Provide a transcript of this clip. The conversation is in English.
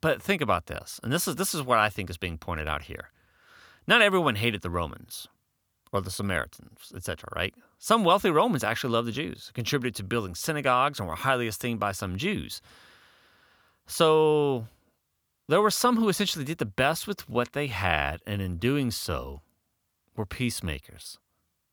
but think about this and this is this is what i think is being pointed out here not everyone hated the romans or the samaritans etc right some wealthy romans actually loved the jews contributed to building synagogues and were highly esteemed by some jews so there were some who essentially did the best with what they had and in doing so were peacemakers